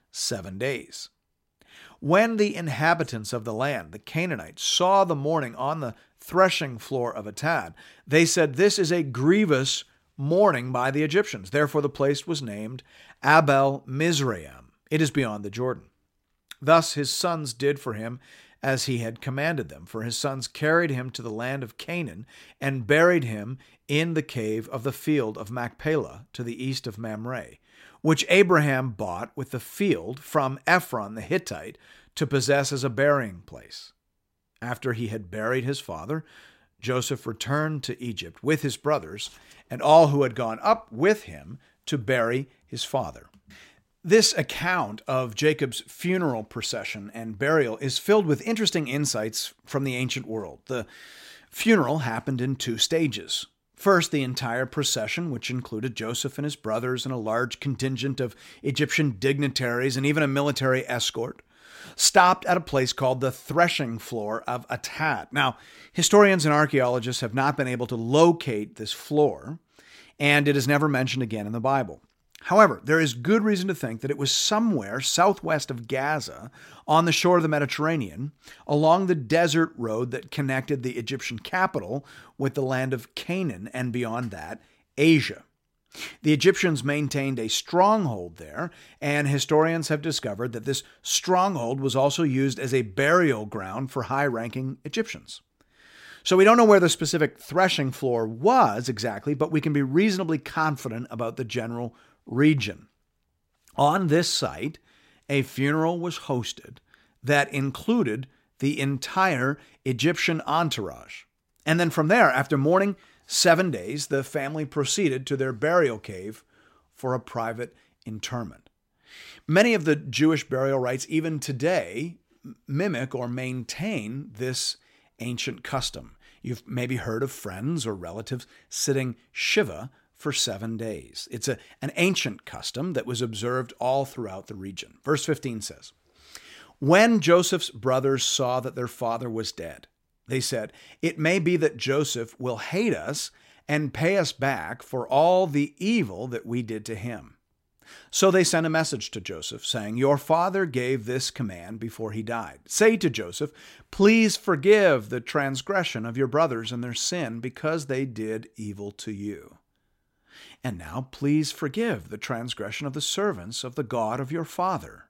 seven days. When the inhabitants of the land, the Canaanites, saw the mourning on the threshing floor of Atad, they said, This is a grievous Mourning by the Egyptians, therefore the place was named Abel Mizraim. It is beyond the Jordan. Thus his sons did for him as he had commanded them, for his sons carried him to the land of Canaan and buried him in the cave of the field of Machpelah to the east of Mamre, which Abraham bought with the field from Ephron the Hittite to possess as a burying place. After he had buried his father, Joseph returned to Egypt with his brothers and all who had gone up with him to bury his father. This account of Jacob's funeral procession and burial is filled with interesting insights from the ancient world. The funeral happened in two stages. First, the entire procession, which included Joseph and his brothers and a large contingent of Egyptian dignitaries and even a military escort. Stopped at a place called the threshing floor of Atat. Now, historians and archaeologists have not been able to locate this floor, and it is never mentioned again in the Bible. However, there is good reason to think that it was somewhere southwest of Gaza, on the shore of the Mediterranean, along the desert road that connected the Egyptian capital with the land of Canaan, and beyond that, Asia. The Egyptians maintained a stronghold there, and historians have discovered that this stronghold was also used as a burial ground for high ranking Egyptians. So we don't know where the specific threshing floor was exactly, but we can be reasonably confident about the general region. On this site, a funeral was hosted that included the entire Egyptian entourage. And then from there, after mourning, Seven days, the family proceeded to their burial cave for a private interment. Many of the Jewish burial rites, even today, mimic or maintain this ancient custom. You've maybe heard of friends or relatives sitting Shiva for seven days. It's a, an ancient custom that was observed all throughout the region. Verse 15 says When Joseph's brothers saw that their father was dead, they said, It may be that Joseph will hate us and pay us back for all the evil that we did to him. So they sent a message to Joseph, saying, Your father gave this command before he died. Say to Joseph, Please forgive the transgression of your brothers and their sin because they did evil to you. And now please forgive the transgression of the servants of the God of your father.